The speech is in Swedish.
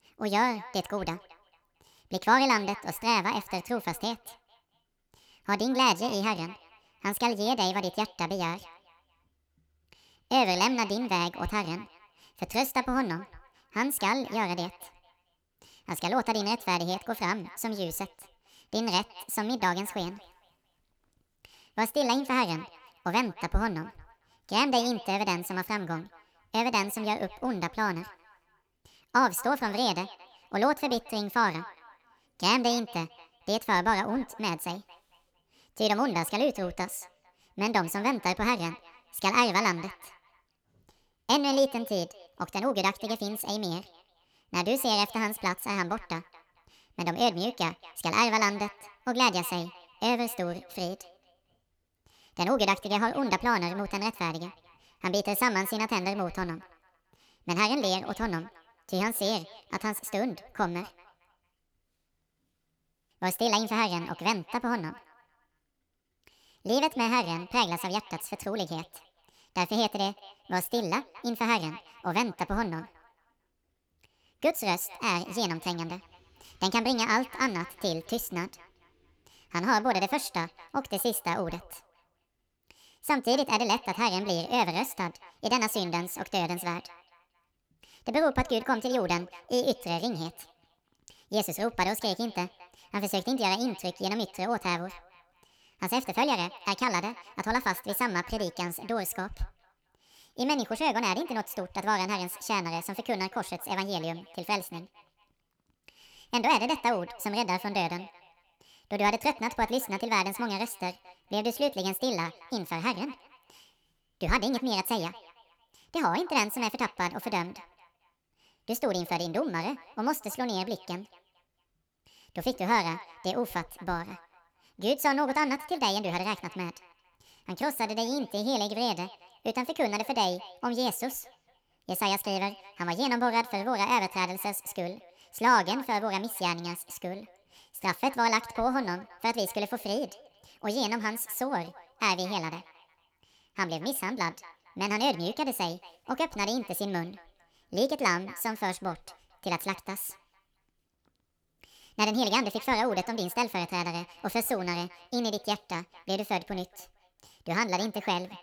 och gör det goda. Bli kvar i landet och sträva efter trofasthet. Ha din glädje i Herren. Han skall ge dig vad ditt hjärta begär. Överlämna din väg åt Herren. Förtrösta på honom. Han skall göra det. Han skall låta din rättfärdighet gå fram som ljuset, din rätt som middagens sken. Var stilla inför Herren och vänta på honom. Gräm dig inte över den som har framgång, över den som gör upp onda planer. Avstå från vrede och låt förbittring fara Gräm dig inte, det för bara ont med sig. Ty de onda skall utrotas, men de som väntar på Herren skall ärva landet. Ännu en liten tid och den ogudaktige finns ej mer. När du ser efter hans plats är han borta, men de ödmjuka skall ärva landet och glädja sig Överstor frid. Den ogudaktige har onda planer mot den rättfärdige. Han biter samman sina tänder mot honom. Men Herren ler åt honom, ty han ser att hans stund kommer. Var stilla inför Herren och vänta på honom. Livet med Herren präglas av hjärtats förtrolighet. Därför heter det, var stilla inför Herren och vänta på honom. Guds röst är genomträngande. Den kan bringa allt annat till tystnad. Han har både det första och det sista ordet. Samtidigt är det lätt att Herren blir överröstad i denna syndens och dödens värld. Det beror på att Gud kom till jorden i yttre ringhet. Jesus ropade och skrek inte. Han försökte inte göra intryck genom yttre åthävor. Hans efterföljare är kallade att hålla fast vid samma predikans dårskap. I människors ögon är det inte något stort att vara en Herrens tjänare som förkunnar korsets evangelium till frälsning. Ändå är det detta ord som räddar från döden. Då du hade tröttnat på att lyssna till världens många röster blev du slutligen stilla inför Herren. Du hade inget mer att säga. Det har inte den som är förtappad och fördömd du stod inför din domare och måste slå ner blicken. Då fick du höra det ofattbara. Gud sa något annat till dig än du hade räknat med. Han krossade dig inte i helig vrede utan förkunnade för dig om Jesus. Jesaja skriver, han var genomborrad för våra överträdelsers skull slagen för våra missgärningars skull. Straffet var lagt på honom för att vi skulle få frid och genom hans sår är vi helade. Han blev misshandlad, men han ödmjukade sig och öppnade inte sin mun, lik ett lamm som förs bort till att slaktas. När den heliga Ande fick föra ordet om din ställföreträdare och försonare in i ditt hjärta blev du född på nytt. Du handlade inte själv.